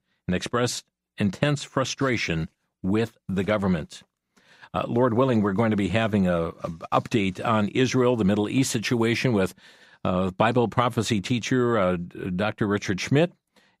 and expressed intense frustration with the government. Uh, Lord willing, we're going to be having an update on Israel, the Middle East situation, with uh, Bible prophecy teacher uh, Dr. Richard Schmidt